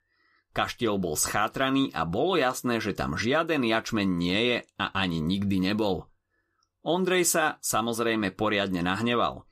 Kaštiel bol schátraný a bolo jasné, že tam žiaden jačmen nie je a ani nikdy nebol. Ondrej sa samozrejme poriadne nahneval.